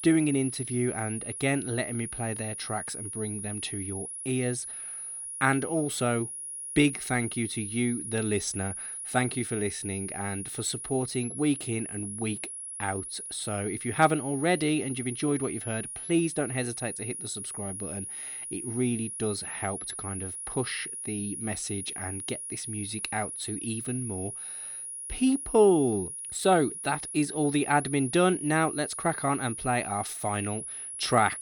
doing an interview and again letting me play their tracks and bring them to your ears. And also, big thank you to you, the listener. Thank you for listening and for supporting week in and week out out. So, if you haven't already and you've enjoyed what you've heard, please don't hesitate to hit the subscribe button. It really does help to kind of push the message and get this music out to even more people. So, that is all the admin done. Now, let's crack on and play our final